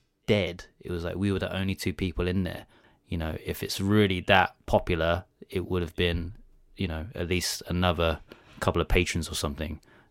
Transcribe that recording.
dead. It was like we were the only two people in there. You know, if it's really that popular, it would have been, you know, at least another couple of patrons or something.